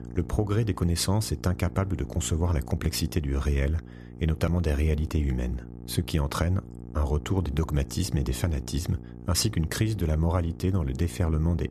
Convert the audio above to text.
le progrès des connaissances est incapable de concevoir la complexité du réel et notamment des réalités humaines, ce qui entraîne, un retour des dogmatismes et des fanatismes, ainsi qu'une crise de la moralité dans le déferlement des